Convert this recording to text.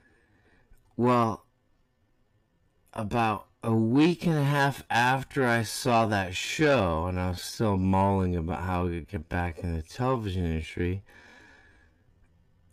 Well, about a week and a half after I saw that show, and I was still mauling about how I could get back in the television industry,